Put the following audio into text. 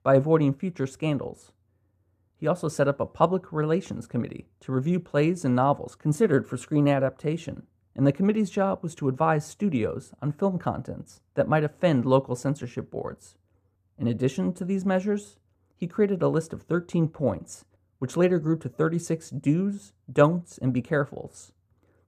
by avoiding future scandals. He also set up a public relations committee to review plays and novels considered for screen adaptation. And the committee's job was to advise studios on film contents that might offend local censorship boards. In addition to these measures, he created a list of 13 points, which later grew to 36 do's, don'ts, and be careful's.